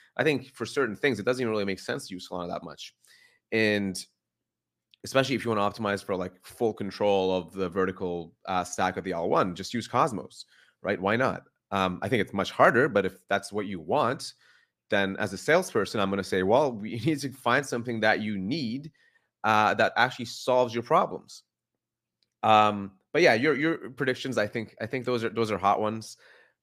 I think for certain things, it doesn't even really make sense to use Solana that much. And especially if you want to optimize for like full control of the vertical uh, stack of the all one, just use Cosmos, right? Why not? Um, I think it's much harder, but if that's what you want, then as a salesperson, I'm gonna say, well, you we need to find something that you need uh, that actually solves your problems. Um but yeah, your your predictions. I think I think those are those are hot ones.